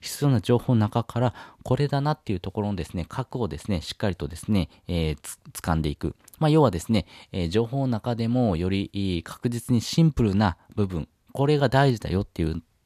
必要な情報の中から、これだなっていうところのですね、核をですね、しっかりとですね、えー、つ、つかんでいく。まあ、要はですね、えー、情報の中でもより確実にシンプルな部分、これが大事だよっていう